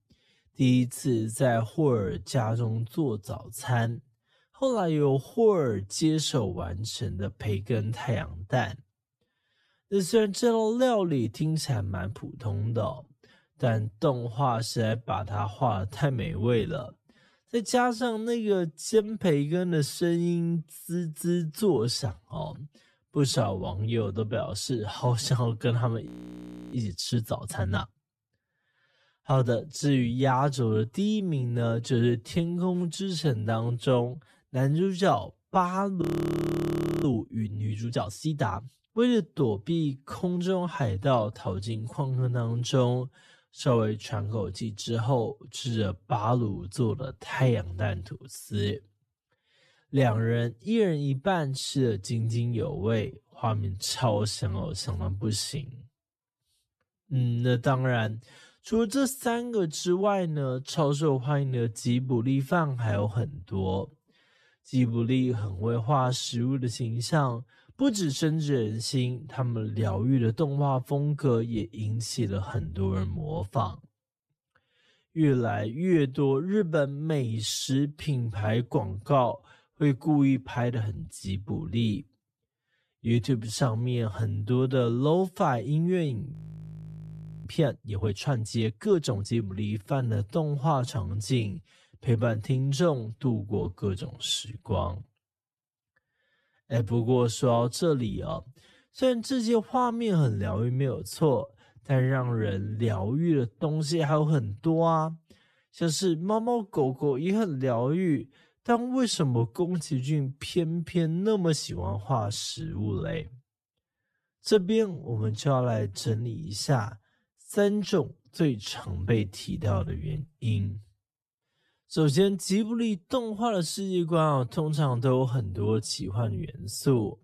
，第一次在霍尔家中做早餐，后来由霍尔接手完成的培根太阳蛋。那虽然这道料理听起来蛮普通的，但动画实在把它画的太美味了，再加上那个煎培根的声音滋滋作响哦，不少网友都表示好想要跟他们一起吃早餐呐、啊。好的，至于压轴的第一名呢，就是《天空之城》当中男主角巴鲁与女主角西达，为了躲避空中海盗，逃进矿坑当中，稍微喘口气之后，吃着巴鲁做的太阳蛋吐司，两人一人一半吃的津津有味，画面超香哦，香到不行。嗯，那当然，除了这三个之外呢，超受欢迎的吉卜力饭还有很多。吉卜力很会画食物的形象，不止深植人心，他们疗愈的动画风格也引起了很多人模仿。越来越多日本美食品牌广告会故意拍的很吉卜力。YouTube 上面很多的 LoFi 音乐影片也会串接各种吉卜力范的动画场景，陪伴听众度过各种时光。哎，不过说到这里哦，虽然这些画面很疗愈没有错，但让人疗愈的东西还有很多啊，像是猫猫狗狗也很疗愈。但为什么宫崎骏偏偏那么喜欢画食物嘞？这边我们就要来整理一下三种最常被提到的原因。首先，吉卜力动画的世界观啊，通常都有很多奇幻元素。